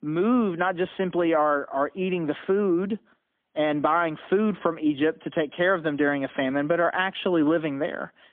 moved not just simply are are eating the food and buying food from Egypt to take care of them during a famine but are actually living there.